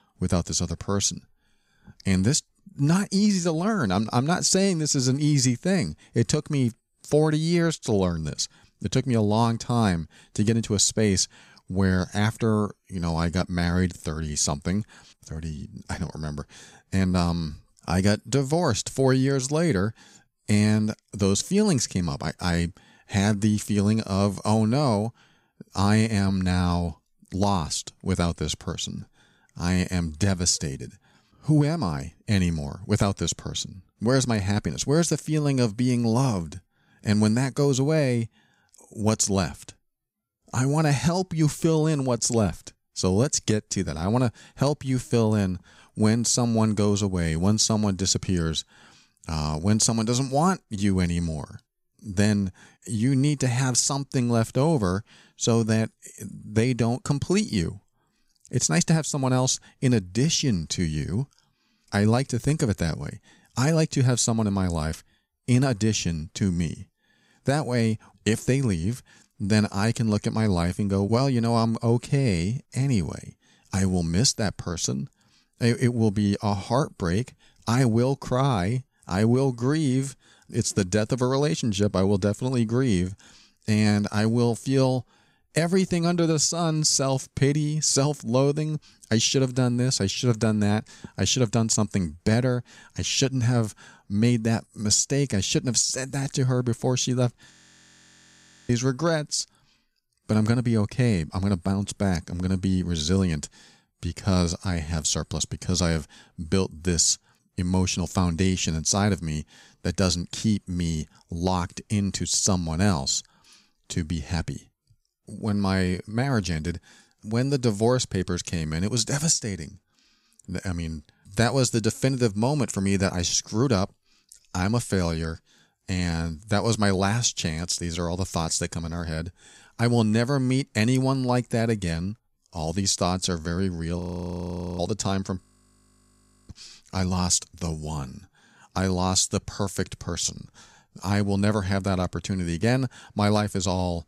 without this other person. And this not easy to learn. I'm I'm not saying this is an easy thing. It took me 40 years to learn this. It took me a long time to get into a space where after, you know, I got married 30 something, 30, I don't remember. And um, I got divorced four years later, and those feelings came up. I, I had the feeling of, oh no, I am now lost without this person. I am devastated. Who am I anymore without this person? Where's my happiness? Where's the feeling of being loved? And when that goes away, what's left? I want to help you fill in what's left. So let's get to that. I want to help you fill in when someone goes away, when someone disappears, uh, when someone doesn't want you anymore. Then you need to have something left over so that they don't complete you. It's nice to have someone else in addition to you. I like to think of it that way. I like to have someone in my life in addition to me. That way, if they leave, then I can look at my life and go, well, you know, I'm okay anyway. I will miss that person. It, it will be a heartbreak. I will cry. I will grieve. It's the death of a relationship. I will definitely grieve. And I will feel everything under the sun self pity, self loathing. I should have done this. I should have done that. I should have done something better. I shouldn't have made that mistake. I shouldn't have said that to her before she left. these regrets, but I'm going to be okay. I'm going to bounce back. I'm going to be resilient because I have surplus, because I have built this emotional foundation inside of me that doesn't keep me locked into someone else to be happy. When my marriage ended, when the divorce papers came in, it was devastating. I mean, that was the definitive moment for me that I screwed up. I'm a failure. And that was my last chance. These are all the thoughts that come in our head. I will never meet anyone like that again. All these thoughts are very real. all the time from people saying, I lost the one. I lost the perfect person. I will never have that opportunity again. My life is all